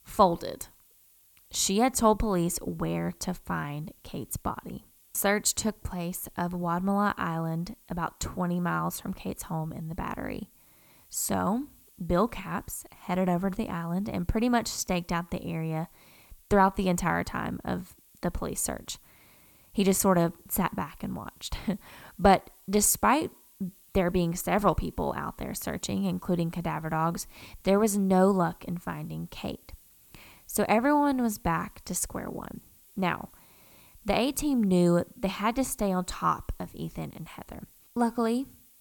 folded. She had told police where to find Kate's body. Search took place of Wadmala Island about 20 miles from Kate's home in the Battery. So, Bill Caps headed over to the island and pretty much staked out the area throughout the entire time of the police search. He just sort of sat back and watched. but despite there being several people out there searching including cadaver dogs, there was no luck in finding Kate. So everyone was back to square one. Now, the A team knew they had to stay on top of Ethan and Heather. Luckily,